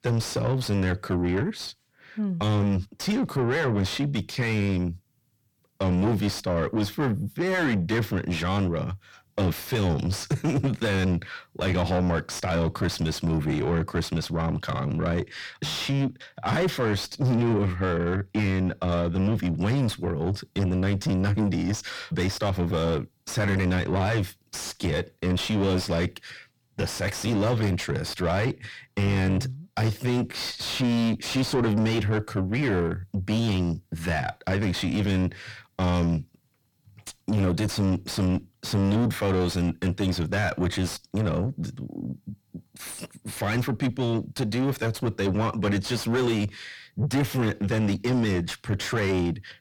themselves in their careers. Hmm. Um, Tia Carrera, when she became a movie star was for a very different genre of films than like a hallmark style christmas movie or a christmas rom-com right she i first knew of her in uh, the movie wayne's world in the 1990s based off of a saturday night live skit and she was like the sexy love interest right and i think she she sort of made her career being that i think she even um, you know, did some some some nude photos and and things of that, which is you know f- fine for people to do if that's what they want, but it's just really different than the image portrayed